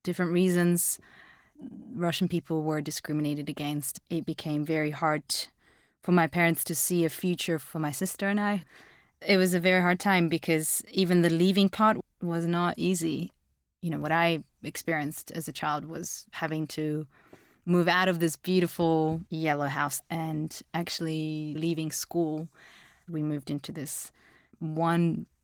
different reasons, Russian people were discriminated against. It became very hard for my parents to see a future for my sister and I. It was a very hard time because even the leaving part was not easy. You know, what I experienced as a child was having to move out of this beautiful yellow house and actually leaving school. We moved into this one.